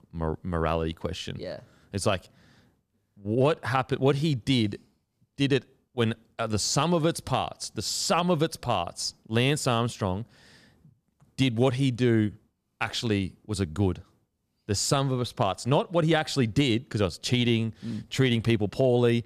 mor- morality question yeah it's like what happened what he did did it when uh, the sum of its parts the sum of its parts lance armstrong did what he do actually was a good the sum of us parts, not what he actually did, because I was cheating, mm. treating people poorly.